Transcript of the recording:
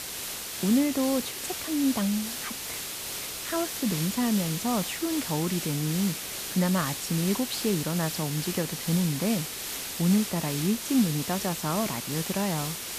오늘도 출첵합니다. 하트. 하우스 농사하면서 추운 겨울이 되니 그나마 아침 7시에 일어나서 움직여도 되는데 오늘따라 일찍 눈이 떠져서 라디오 들어요.